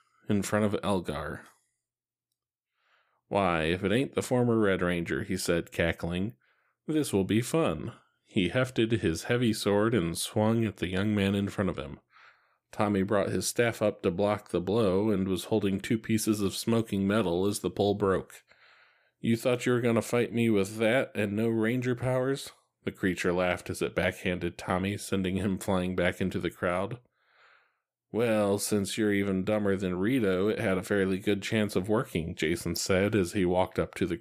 in front of Elgar. "Why, if it ain't the former Red Ranger," he said, cackling, "this will be fun." He hefted his heavy sword and swung at the young man in front of him. Tommy brought his staff up to block the blow and was holding two pieces of smoking metal as the pole broke. You thought you were going to fight me with that and no ranger powers? The creature laughed as it backhanded Tommy, sending him flying back into the crowd. Well, since you're even dumber than Rito, it had a fairly good chance of working, Jason said as he walked up to the